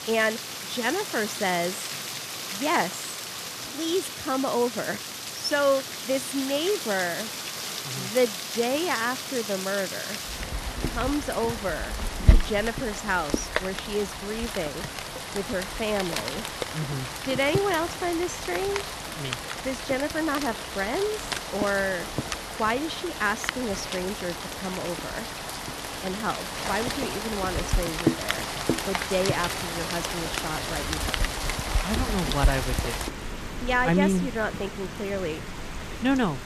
and Jennifer says. Yes, please come over. So, this neighbor, mm-hmm. the day after the murder, comes over to Jennifer's house where she is grieving with her family. Mm-hmm. Did anyone else find this strange? Me. Does Jennifer not have friends? Or why is she asking a stranger to come over and help? Why would you even want a stranger there the day after your husband was shot right in front of you? I don't know what I would do. Yeah, I, I guess mean, you're not thinking clearly. No, no,